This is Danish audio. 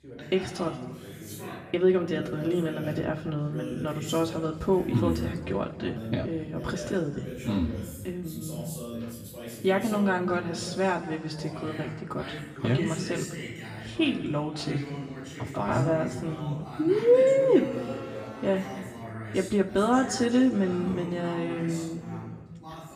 ekstra, jeg ved ikke om det er adrenalin, eller hvad det er for noget, men når du så også har været på, i mm. forhold til at have gjort det, ja. øh, og præsteret det. Mm. Øhm, jeg kan nogle gange godt have svært ved, hvis det er gået rigtig godt, at ja. give mig selv helt lov til, at, fejre. at bare være sådan Ja, jeg bliver bedre til det, men, men jeg, øhm,